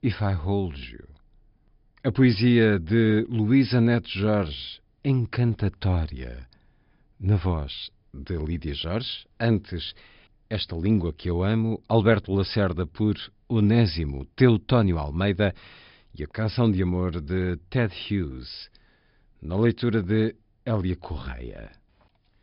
If I Hold You. A poesia de Luisa Neto Jorge, encantatória. Na voz de Lídia Jorge, antes Esta Língua Que Eu Amo, Alberto Lacerda por Onésimo Teutónio Almeida, e a Canção de Amor de Ted Hughes, na leitura de Elia Correia.